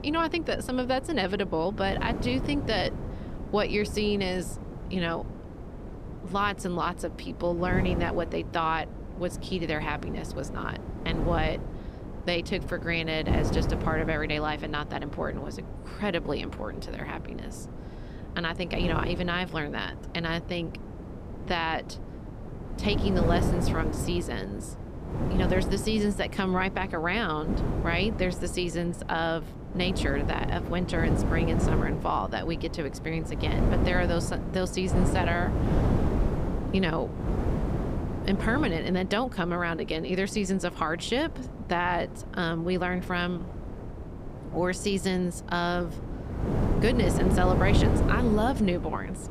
you know, I think that some of that's inevitable, but I do think that what you're seeing is, you know, lots and lots of people learning that what they thought was key to their happiness was not. And what they took for granted as just a part of everyday life and not that important was incredibly important to their happiness. And I think, you know, even I've learned that. And I think that taking the lessons from seasons, you know, there's the seasons that come right back around, right? There's the seasons of nature that of winter and spring and summer and fall that we get to experience again. But there are those those seasons that are, you know, impermanent and that don't come around again. Either seasons of hardship that um, we learn from, or seasons of goodness and celebrations. I love newborns.